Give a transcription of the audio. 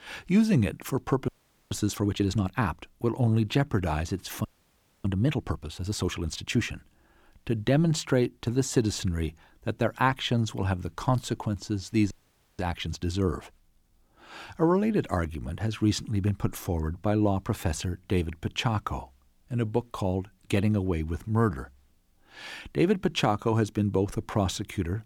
Using it for purposes for which it is not apt. Will only jeopardize its fundamental purpose as a social institution to demonstrate to the citizenry that their actions will have the consequences these actions deserve. A related argument has recently been put forward by law professor David Pachaco in a book called Getting Away with Murder. David Pachaco has been both a prosecutor